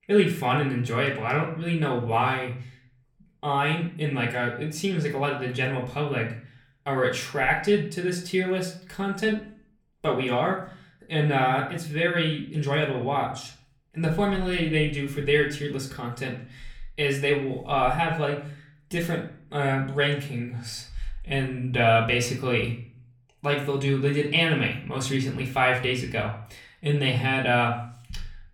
really fun and enjoyable. I don't really know why. I'm in like uh it seems like a lot of the general public are attracted to this tier list content. But we are. And uh it's very enjoyable to watch. And the formula they do for their tier list content is they will uh have like different uh rankings and uh basically like they'll do they did anime most recently five days ago, and they had uh